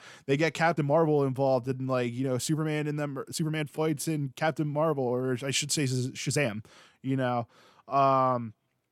they get captain Marvel involved in like, you know, Superman in them, Superman fights in captain Marvel, or I should say Shazam, you know? Um,